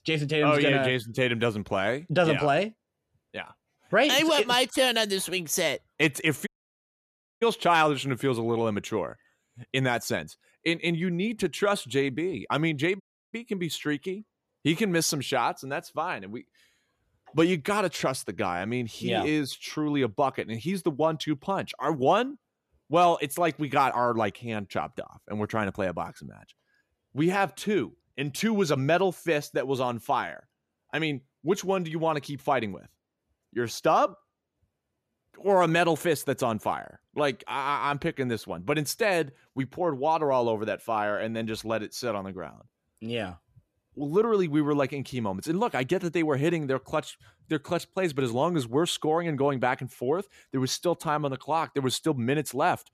Jason Tatum does. Oh, yeah, Jason Tatum doesn't play. Doesn't yeah. play? Yeah. Right? I want it, my it, turn on this swing set. it feels childish and it feels a little immature in that sense. And, and you need to trust JB. I mean, JB can be streaky. He can miss some shots, and that's fine. And we but you gotta trust the guy. I mean, he yeah. is truly a bucket and he's the one two punch. Our one, well, it's like we got our like hand chopped off and we're trying to play a boxing match we have two and two was a metal fist that was on fire i mean which one do you want to keep fighting with your stub or a metal fist that's on fire like I- i'm picking this one but instead we poured water all over that fire and then just let it sit on the ground yeah well, literally we were like in key moments and look i get that they were hitting their clutch their clutch plays but as long as we're scoring and going back and forth there was still time on the clock there was still minutes left